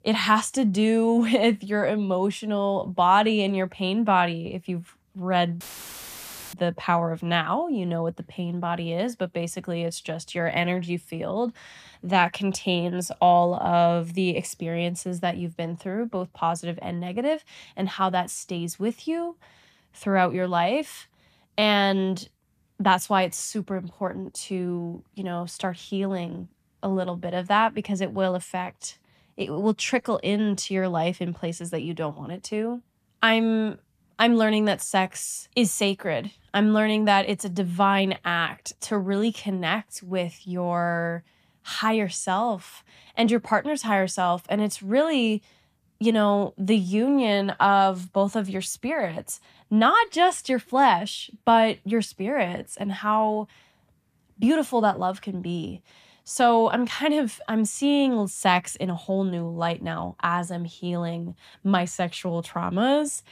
it has to do with your emotional body and your pain body if you've Read the power of now, you know what the pain body is, but basically it's just your energy field that contains all of the experiences that you've been through, both positive and negative, and how that stays with you throughout your life. And that's why it's super important to, you know, start healing a little bit of that because it will affect, it will trickle into your life in places that you don't want it to. I'm I'm learning that sex is sacred. I'm learning that it's a divine act to really connect with your higher self and your partner's higher self. And it's really, you know, the union of both of your spirits, not just your flesh, but your spirits, and how beautiful that love can be. So I'm kind of I'm seeing sex in a whole new light now as I'm healing my sexual traumas